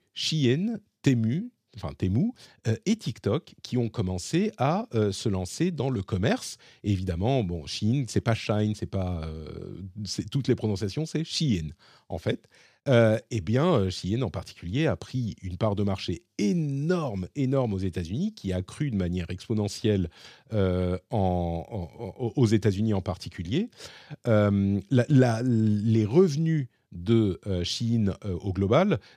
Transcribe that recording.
Xi'an. Temu, enfin, Temu euh, et TikTok qui ont commencé à euh, se lancer dans le commerce. Et évidemment, bon, Chine, c'est pas Shine, c'est pas euh, c'est, toutes les prononciations, c'est Shein. En fait, euh, eh bien, Xiên en particulier a pris une part de marché énorme, énorme aux États-Unis, qui a accru de manière exponentielle euh, en, en, en, aux États-Unis en particulier. Euh, la, la, les revenus de Chine au global,